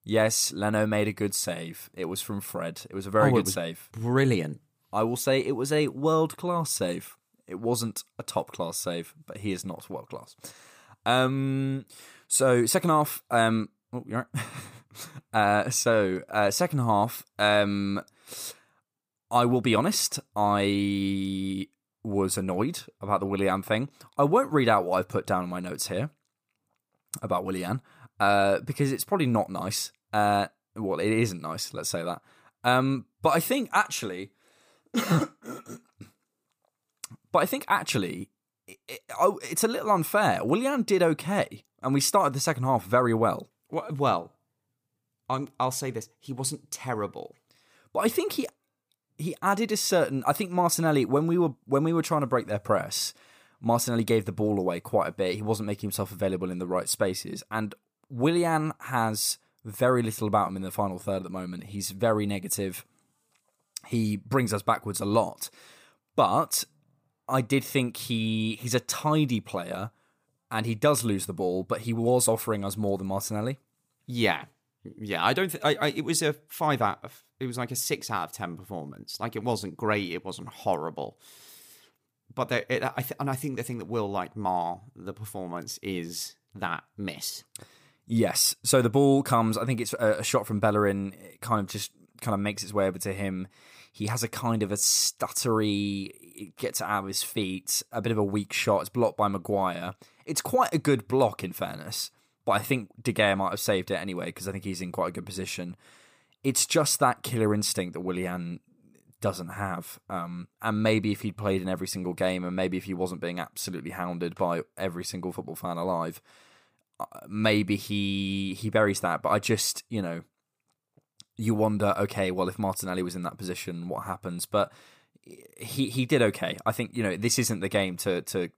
yes, Leno made a good save. It was from Fred. It was a very oh, good it was save. Brilliant. I will say it was a world class save. It wasn't a top class save, but he is not world class. Um, so, second half. Um, oh, you're right. uh, so, uh, second half. Um, I will be honest. I was annoyed about the William Ann thing. I won't read out what I've put down in my notes here about Willy Ann uh, because it's probably not nice. Uh, well, it isn't nice, let's say that. Um, but I think, actually. But I think actually, it, it, oh, it's a little unfair. Willian did okay, and we started the second half very well. Well, I'm, I'll say this: he wasn't terrible. But I think he he added a certain. I think Martinelli when we were when we were trying to break their press, Martinelli gave the ball away quite a bit. He wasn't making himself available in the right spaces, and Willian has very little about him in the final third at the moment. He's very negative. He brings us backwards a lot, but i did think he he's a tidy player and he does lose the ball but he was offering us more than martinelli yeah yeah i don't think I, it was a 5 out of it was like a 6 out of 10 performance like it wasn't great it wasn't horrible but there it, i th- and i think the thing that will like mar the performance is that miss yes so the ball comes i think it's a, a shot from bellerin it kind of just kind of makes its way over to him he has a kind of a stuttery. It gets out of his feet. A bit of a weak shot. It's blocked by Maguire. It's quite a good block, in fairness. But I think De Gea might have saved it anyway because I think he's in quite a good position. It's just that killer instinct that Willian doesn't have. Um, and maybe if he'd played in every single game, and maybe if he wasn't being absolutely hounded by every single football fan alive, uh, maybe he he buries that. But I just you know. You wonder, okay, well, if Martinelli was in that position, what happens? But he, he did okay. I think you know this isn't the game to to